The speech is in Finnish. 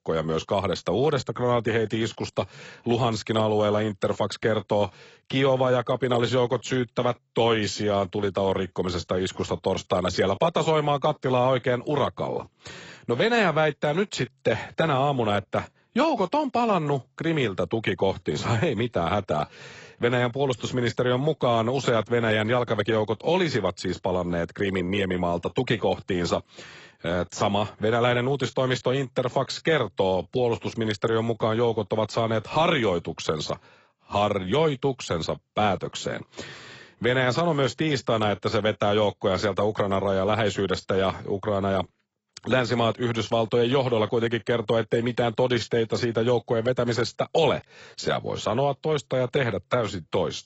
myös kahdesta uudesta granaatiheiti-iskusta. Luhanskin alueella Interfax kertoo, Kiova ja kapinallisjoukot syyttävät toisiaan tulitaon rikkomisesta iskusta torstaina. Siellä patasoimaa kattilaa urakalla. No Venäjä väittää nyt sitten tänä aamuna, että joukot on palannut Krimiltä tukikohtiinsa. No ei mitään hätää. Venäjän puolustusministeriön mukaan useat Venäjän jalkaväkijoukot olisivat siis palanneet Krimin niemimaalta tukikohtiinsa. Sama venäläinen uutistoimisto Interfax kertoo puolustusministeriön mukaan joukot ovat saaneet harjoituksensa harjoituksensa päätökseen. Venäjä sanoi myös tiistaina, että se vetää joukkoja sieltä Ukrainan rajan läheisyydestä ja Ukraina ja Länsimaat Yhdysvaltojen johdolla kuitenkin kertoi, ettei mitään todisteita siitä joukkojen vetämisestä ole. Se voi sanoa toista ja tehdä täysin